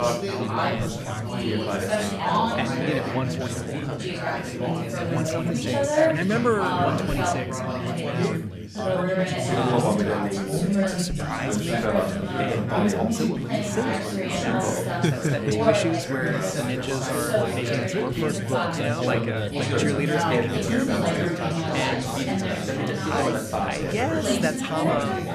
and, uh, and, you know, 144 and, and 126. And I remember 126 when it came out, um, surprised me and it was also a little silly because that's... that's that two issues where the ninjas are making a scorpion you know like yeah. a, like cheerleaders making a pyramid and I, I guess that's hama